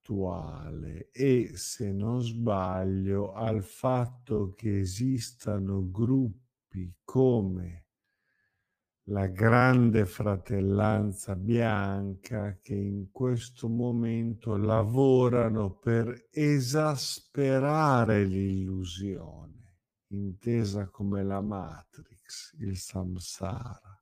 e, se non sbaglio, al fatto che esistano gruppi come la Grande Fratellanza Bianca che in questo momento lavorano per esasperare l'illusione, intesa come la Matrix, il Samsara